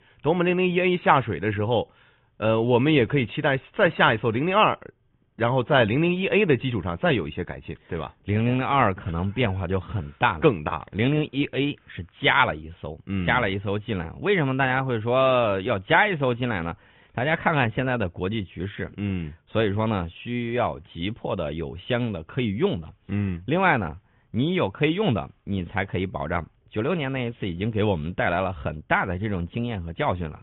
？等我们零零一 a 下水的时候，呃，我们也可以期待再下一艘零零二。然后在零零一 A 的基础上再有一些改进，对吧？零零零二可能变化就很大，更大。零零一 A 是加了一艘、嗯，加了一艘进来。为什么大家会说要加一艘进来呢？大家看看现在的国际局势，嗯，所以说呢，需要急迫的有相应的可以用的，嗯。另外呢，你有可以用的，你才可以保障。九六年那一次已经给我们带来了很大的这种经验和教训